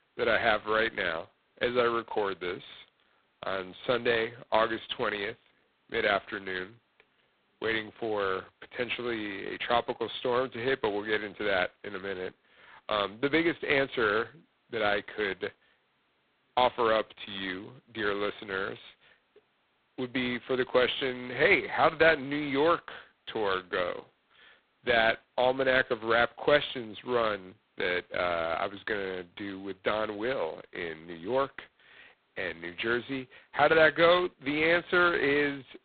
that I have right now as I record this on Sunday, August 20th, mid afternoon, waiting for potentially a tropical storm to hit, but we'll get into that in a minute. Um, the biggest answer that I could offer up to you, dear listeners, would be for the question Hey, how did that New York tour go? That almanac of rap questions run that uh, i was going to do with don will in new york and new jersey how did that go the answer is